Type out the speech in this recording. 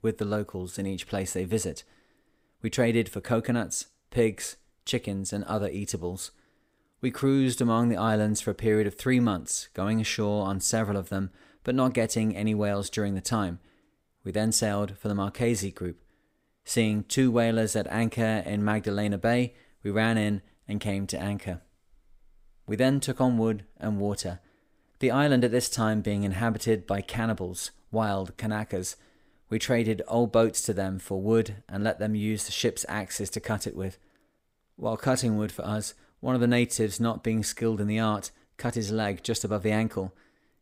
with the locals in each place they visit. We traded for coconuts, pigs, chickens, and other eatables. We cruised among the islands for a period of 3 months, going ashore on several of them, but not getting any whales during the time. We then sailed for the Marquesas group, seeing 2 whalers at anchor in Magdalena Bay. We ran in and came to anchor. We then took on wood and water. The island at this time being inhabited by cannibals, wild kanakas, we traded old boats to them for wood and let them use the ship's axes to cut it with. While cutting wood for us, one of the natives, not being skilled in the art, cut his leg just above the ankle.